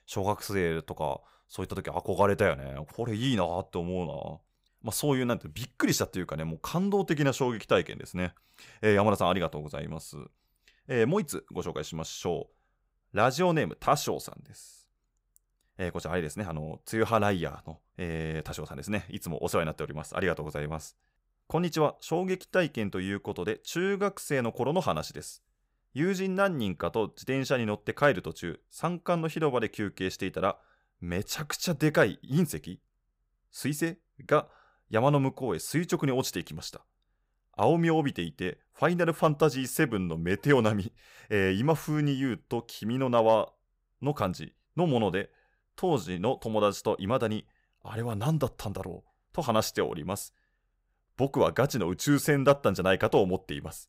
小学生とか、そういった時憧れたよね。これいいなーって思うなまあ、そういうなんて、びっくりしたっていうかね、もう感動的な衝撃体験ですね。えー、山田さんありがとうございます。えー、もう一つご紹介しましょう。ラジオネーム、多少さんです。えー、こちらあれですね。あの、ツ雨ハライヤーの、えー、多少さんですね。いつもお世話になっております。ありがとうございます。こんにちは。衝撃体験ということで、中学生の頃の話です。友人何人かと自転車に乗って帰る途中、山間の広場で休憩していたら、めちゃくちゃでかい隕石水星が、山の向こうへ垂直に落ちていきました。青みを帯びていて、ファイナルファンタジーセブンのメテオ波、えー、今風に言うと君の名はの感じのもので、当時の友達と未だに、あれは何だったんだろう、と話しております。僕はガチの宇宙船だったんじゃないかと思っています